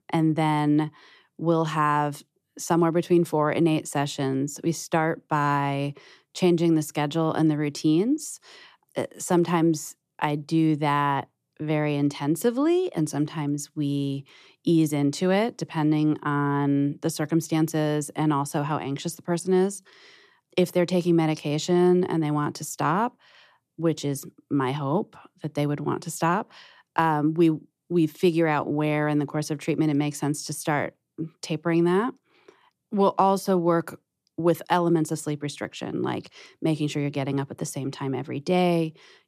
And then we'll have somewhere between four and eight sessions. We start by changing the schedule and the routines. Sometimes I do that very intensively. And sometimes we ease into it, depending on the circumstances and also how anxious the person is. If they're taking medication and they want to stop, which is my hope that they would want to stop. Um, we we figure out where in the course of treatment it makes sense to start tapering that. We'll also work with elements of sleep restriction, like making sure you're getting up at the same time every day.